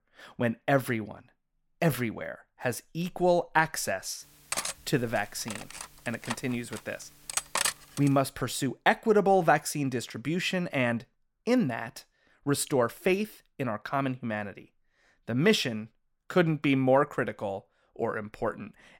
when everyone everywhere has equal access to the vaccine and it continues with this we must pursue equitable vaccine distribution and in that restore faith in our common humanity the mission couldn't be more critical or important